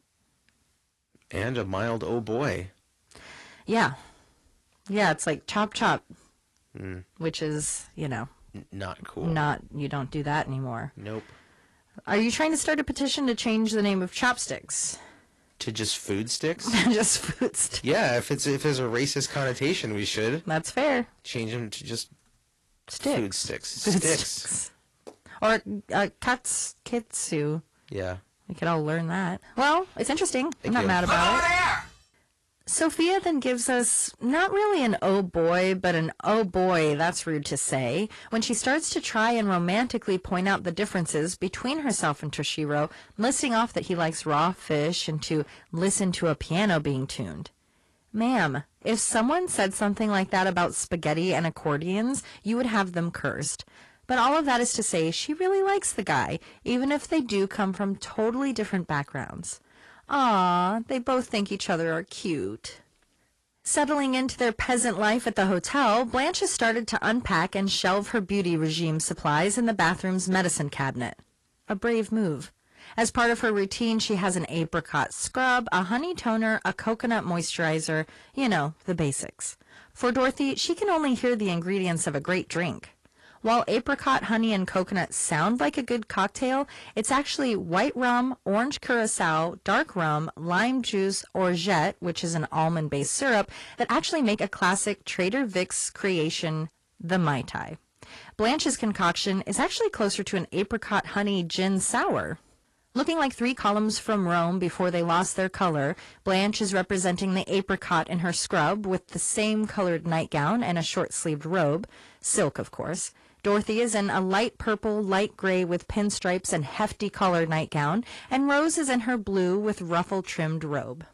and a mild oh boy yeah yeah it's like chop chop mm. which is you know N- not cool not you don't do that anymore nope. Are you trying to start a petition to change the name of chopsticks to just food sticks? just food sticks. Yeah, if it's if there's a racist connotation, we should. That's fair. Change them to just sticks. Food sticks. Food sticks. sticks. Or uh, kitsu. Yeah. We could all learn that. Well, it's interesting. Thank I'm you. not mad about it. Oh, yeah! Sophia then gives us not really an oh boy, but an oh boy, that's rude to say, when she starts to try and romantically point out the differences between herself and Toshiro, listing off that he likes raw fish and to listen to a piano being tuned. Ma'am, if someone said something like that about spaghetti and accordions, you would have them cursed. But all of that is to say she really likes the guy, even if they do come from totally different backgrounds aw they both think each other are cute settling into their peasant life at the hotel blanche has started to unpack and shelve her beauty regime supplies in the bathroom's medicine cabinet a brave move as part of her routine she has an apricot scrub a honey toner a coconut moisturizer you know the basics for dorothy she can only hear the ingredients of a great drink while apricot, honey, and coconut sound like a good cocktail, it's actually white rum, orange curacao, dark rum, lime juice, or jet, which is an almond based syrup, that actually make a classic Trader Vic's creation, the Mai Tai. Blanche's concoction is actually closer to an apricot honey gin sour. Looking like three columns from Rome before they lost their color, Blanche is representing the apricot in her scrub with the same colored nightgown and a short sleeved robe. Silk, of course. Dorothy is in a light purple, light gray with pinstripes and hefty colored nightgown, and Rose is in her blue with ruffle trimmed robe.